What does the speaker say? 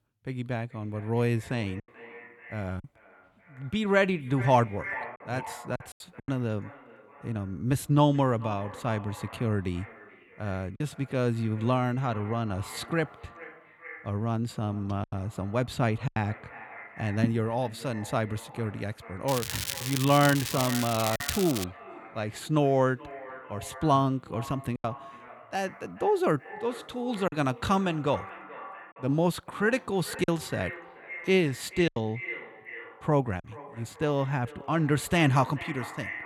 piggyback on what Roy is saying. Uh, be ready to do hard work. That's, that's one of the, you know, misnomer about cybersecurity. Uh, just because you've learned how to run a script or run some, uh, some website hack and then you're all of a sudden cybersecurity expert or if you learned some uh, tool like Snort or Splunk or something else, that, that those, are, those tools are going to come and go. The most critical skill set is still programming. You still have to understand how computers think.